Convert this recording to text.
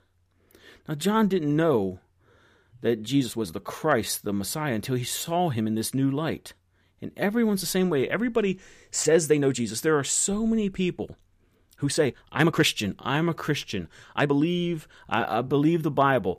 Now John didn't know. That Jesus was the Christ, the Messiah, until he saw him in this new light. And everyone's the same way. Everybody says they know Jesus. There are so many people who say, I'm a Christian, I'm a Christian, I believe, I, I believe the Bible,